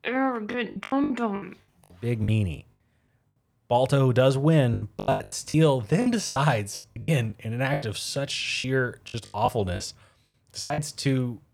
of arrogant, dumb, dumb. big meanie. Balto does win, but Steele then decides, again in an act of such sheer just awfulness, decides to